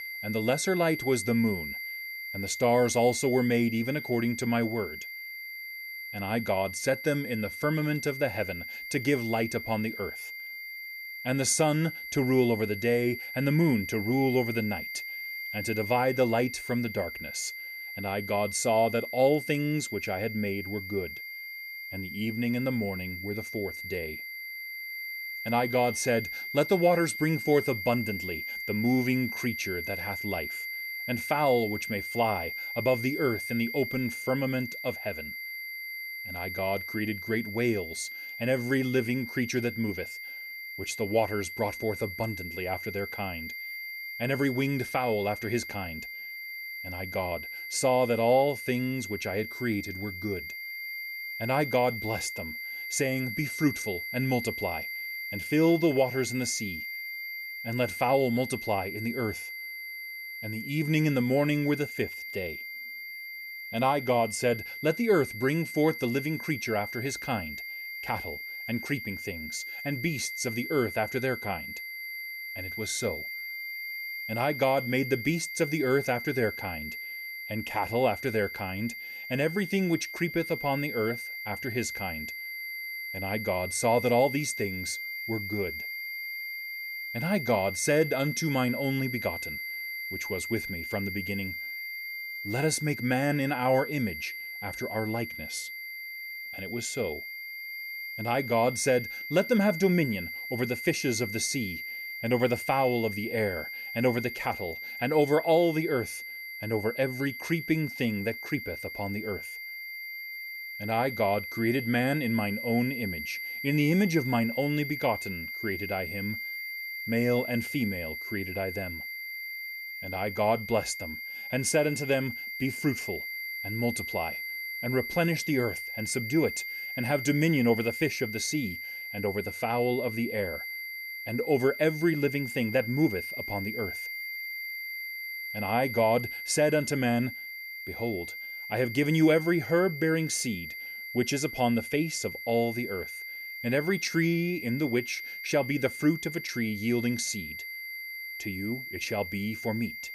and the lesser light was the moon. And the stars also were made even according to my word. And I, God, set them in the firmament of the heaven, to give light upon the earth. And the sun to rule over the day, and the moon to rule over the night, and to divide the light from the darkness. And I, God, saw that all things which I had made were good. And the evening and the morning were the fourth day. And I God said, Let the waters bring forth abundantly the moving creature that hath life, and fowl which may fly, above the earth in the open firmament of heaven. And I God created great whales, and every living creature that moveth, which the waters brought forth abundantly after their kind, and every winged fowl after his kind. And I God saw that all things which I had created were good. And I God blessed them, saying, Be fruitful, and multiply. And fill the waters in the sea, and let fowl multiply in the earth. And the evening and the morning were the fifth day. And I, God, said, Let the earth bring forth the living creature after his kind, cattle and creeping things, and beasts of the earth after their kind. And it was so. And I, God, made the beasts of the earth after their kind, and cattle after their kind, and everything which creepeth upon the earth after his kind. And I, God, saw that all these things, were good. And I, God, said unto mine only begotten, which was with me from the beginning, Let us make man in our image, after our likeness. And it was so. And I, God, said, Let them have dominion over the fishes of the sea, and over the fowl of the air, and over the cattle, and over all the earth, and over every creeping thing that creepeth upon the earth. And I, God, created man in mine own image. In the image of mine only begotten created I him. Male and female created I them. And I, God, blessed them, and said unto them, Be fruitful, and multiply, and replenish the earth, and subdue it, and have dominion over the fish of the sea, and over the fowl of the air, and over every living thing that moveth upon the earth. And I, God, said unto man, Behold, I have given you every herb bearing seed, which is upon the face of all the earth, and every tree in the which shall be the fruit of a tree yielding seed. To you it shall be for meat.